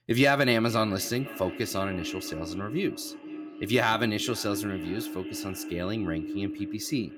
If you have an Amazon listing, focus on initial sales and reviews. If you have initial sales and reviews, focus on scaling, ranking, and PPC.